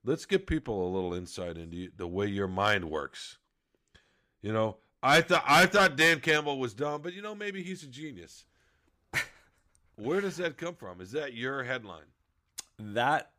let's give people a little insight into you, the way your mind works you know i thought i thought dan campbell was dumb but you know maybe he's a genius where does that come from is that your headline that